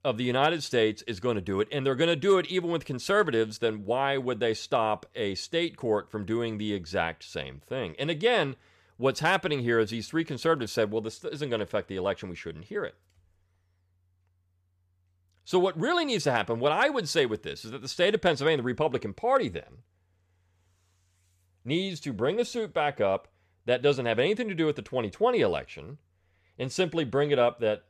of the United States is going to do it, and they're going to do it even with conservatives, then why would they stop a state court from doing the exact same thing? And again, what's happening here is these three conservatives said, "Well, this isn't going to affect the election. We shouldn't hear it." So, what really needs to happen, what I would say with this, is that the state of Pennsylvania, the Republican Party, then, needs to bring the suit back up that doesn't have anything to do with the 2020 election and simply bring it up that